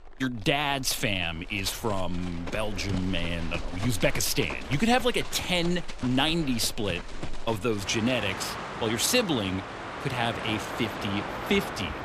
Your dad's fam is from Belgium and I don't know, Uzbekistan. You could have like a 10 90 split of those genetics, while your sibling could have a 50 50